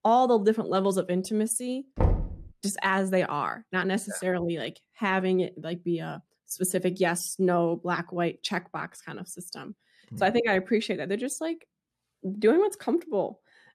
all the different levels of intimacy just as they are, not necessarily yeah. like having it like be a specific yes, no, black, white checkbox kind of system. So, I think I appreciate that. They're just like doing what's comfortable.